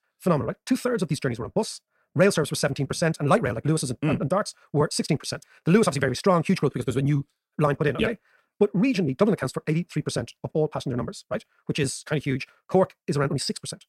phenomenal, right? Two thirds of these journeys were on bus rail service was 17% and light rail like Lewis's and, mm. and, and darts were 16% the lewis obviously very very strong huge growth because there's a new line put in okay yeah. but regionally dublin accounts for 83% of all passenger numbers right which is kind of huge cork is around only